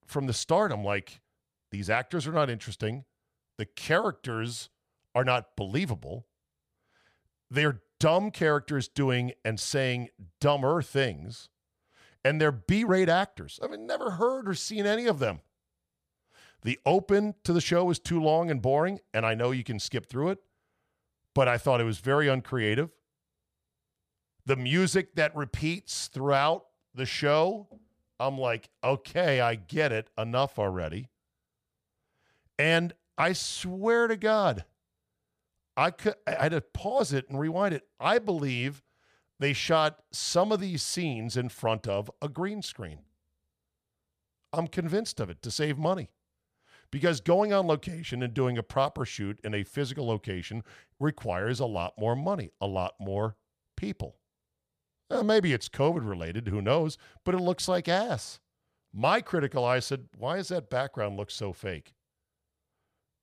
from the start I'm like these actors are not interesting, the characters are not believable. They're dumb characters doing and saying dumber things and they're B-rate actors. I've mean, never heard or seen any of them. The open to the show is too long and boring and I know you can skip through it, but I thought it was very uncreative. The music that repeats throughout the show, I'm like, "Okay, I get it, enough already." And I swear to God, I could I had to pause it and rewind it. I believe they shot some of these scenes in front of a green screen. I'm convinced of it to save money because going on location and doing a proper shoot in a physical location requires a lot more money a lot more people well, maybe it's covid related who knows but it looks like ass my critical eye said why does that background look so fake